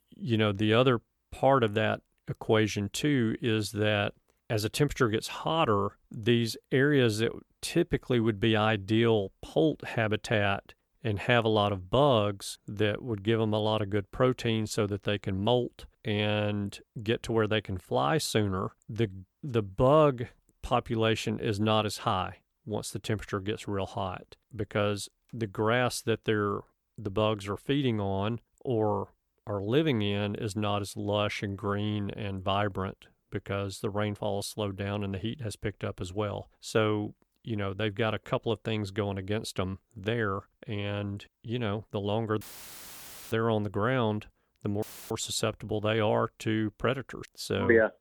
you know, the other part of that equation, too, is that as the temperature gets hotter, these areas that typically would be ideal poult habitat and have a lot of bugs that would give them a lot of good protein so that they can molt and get to where they can fly sooner, the, the bug population is not as high. Once the temperature gets real hot, because the grass that they're the bugs are feeding on or are living in is not as lush and green and vibrant because the rainfall has slowed down and the heat has picked up as well. So, you know, they've got a couple of things going against them there. And, you know, the longer they're on the ground, the more susceptible they are to predators. So, oh, yeah.